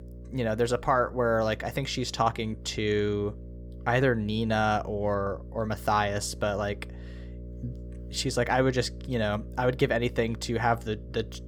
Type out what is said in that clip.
you know, there's a part where, like, I think she's talking to either Nina or or Matthias but like she's like I would just you know I would give anything to have the, the